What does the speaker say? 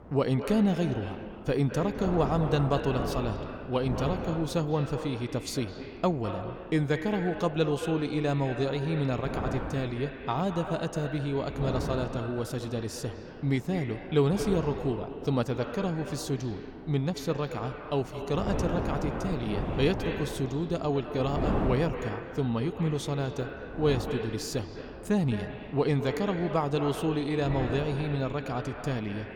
وإن كان غيرها، فإن تركه عمداً بطلت صلاته، وإن تركه سهواً ففيه تفصيل. أولاً، إن ذكره قبل الوصول إلى موضعه من الركعة التالية، عاد فأتى به وأكمل صلاته وسجد للسهو. مثاله، لو نسي الركوع، ثم تذكره في السجود، من نفس الركعة، أو في قراءة الركعة التالية، فيترك السجود أو القراءة، ويركع، ثم يكمل صلاته. ويسجد للسهو ثانيا وإن ذكره بعد الوصول إلى موضعه من الركعة التالية